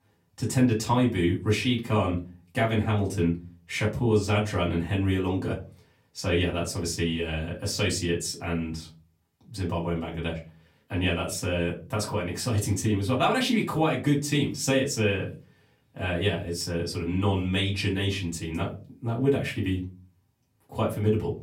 Tatenda Taibu, Rashid Khan, Gavin Hamilton, Shapur Zadran, and Henry Alonga. So, yeah, that's obviously uh, Associates and Zimbabwe and Bangladesh. And yeah, that's, uh, that's quite an exciting team as well. That would actually be quite a good team to say it's a. Uh, yeah, it's a sort of non major nation team. That that would actually be quite formidable.